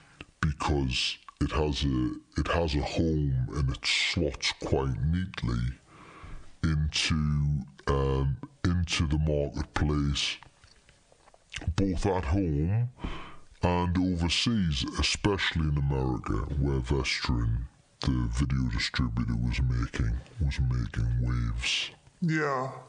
because it has a it has a home and it slots quite neatly into um into the marketplace both at home and overseas especially in america where Vestron, the video distributor was making was making waves yeah